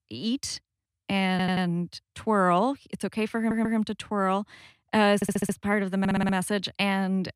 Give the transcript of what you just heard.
eat and twirl. It's okay for him to twirl as part of the message. And